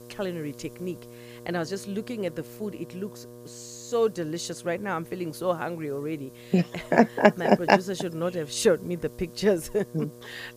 culinary technique. And I was just looking at the food. It looks so delicious right now. I'm feeling so hungry already. My producer should not have showed me the pictures.